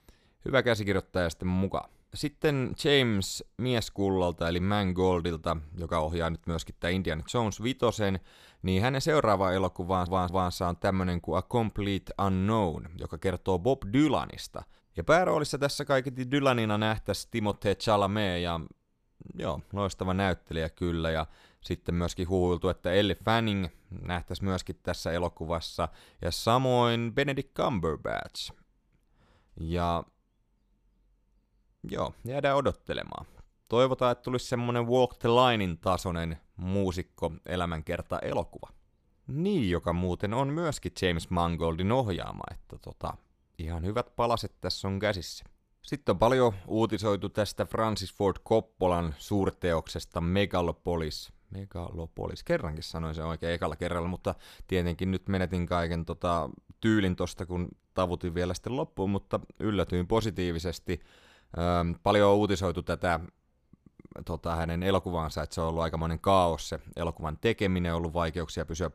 hyvä käsikirjoittaja sitten mukaan. Sitten James Mieskullalta, eli Mangoldilta, joka ohjaa nyt myöskin tämä Indian Jones Vitosen, niin hänen seuraava elokuvaansa on tämmöinen kuin A Complete Unknown, joka kertoo Bob Dylanista. Ja pääroolissa tässä kaiketin Dylanina nähtäisi Timothée Chalamet, ja joo, loistava näyttelijä kyllä. Ja sitten myöskin huultu, että Ellie Fanning nähtäisi myöskin tässä elokuvassa. Ja samoin Benedict Cumberbatch. Ja joo, jäädään odottelemaan. Toivotaan, että tulisi semmonen Walk the Linein tasoinen muusikko kerta elokuva. Niin, joka muuten on myöskin James Mangoldin ohjaama, että tota, ihan hyvät palaset tässä on käsissä. Sitten on paljon uutisoitu tästä Francis Ford Coppolan suurteoksesta Megalopolis. Megalopolis, kerrankin sanoin se oikein ekalla kerralla, mutta tietenkin nyt menetin kaiken tota, tyylin tosta, kun tavutin vielä sitten loppuun, mutta yllätyin positiivisesti. Ähm, paljon on uutisoitu tätä tota, hänen elokuvaansa, että se on ollut aikamoinen kaos se elokuvan tekeminen, on ollut vaikeuksia pysyä